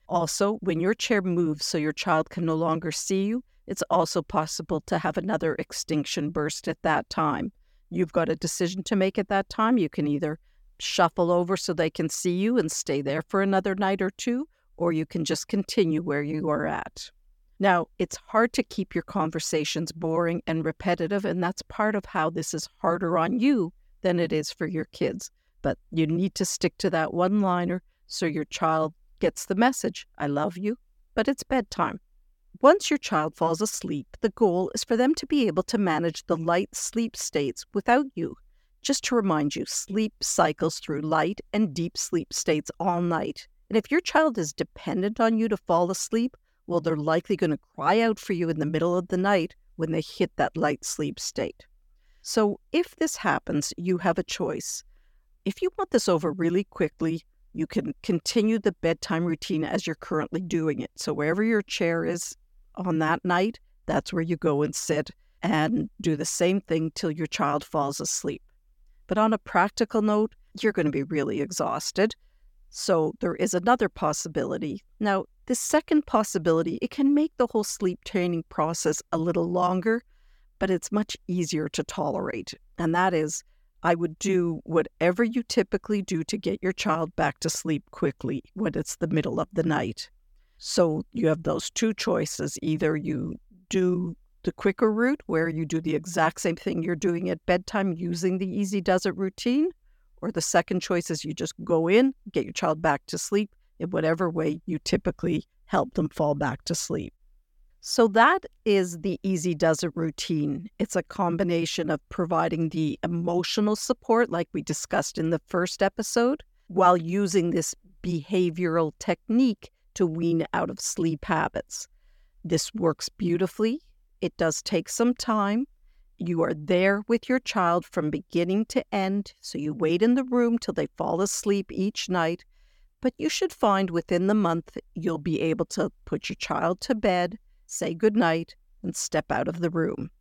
Also, when your chair moves so your child can no longer see you, it's also possible to have another extinction burst at that time. You've got a decision to make at that time. You can either shuffle over so they can see you and stay there for another night or two, or you can just continue where you are at. Now, it's hard to keep your conversations boring and repetitive, and that's part of how this is harder on you than it is for your kids. But you need to stick to that one liner so your child gets the message, I love you, but it's bedtime. Once your child falls asleep, the goal is for them to be able to manage the light sleep states without you. Just to remind you, sleep cycles through light and deep sleep states all night. And if your child is dependent on you to fall asleep, well they're likely going to cry out for you in the middle of the night when they hit that light sleep state. So if this happens, you have a choice. If you want this over really quickly, you can continue the bedtime routine as you're currently doing it. So wherever your chair is on that night, that's where you go and sit and do the same thing till your child falls asleep. But on a practical note, you're going to be really exhausted. So, there is another possibility. Now, the second possibility, it can make the whole sleep training process a little longer, but it's much easier to tolerate. And that is, I would do whatever you typically do to get your child back to sleep quickly when it's the middle of the night. So, you have those two choices. Either you do the quicker route, where you do the exact same thing you're doing at bedtime using the easy does it routine. Or the second choice is you just go in, get your child back to sleep in whatever way you typically help them fall back to sleep. So that is the easy doesn't routine. It's a combination of providing the emotional support, like we discussed in the first episode, while using this behavioral technique to wean out of sleep habits. This works beautifully, it does take some time. You are there with your child from beginning to end, so you wait in the room till they fall asleep each night. But you should find within the month you'll be able to put your child to bed, say goodnight, and step out of the room.